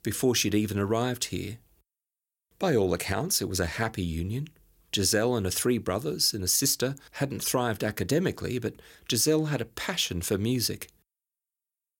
before she'd even arrived here. By all accounts, it was a happy union. Giselle and her three brothers and a sister hadn't thrived academically, but Giselle had a passion for music.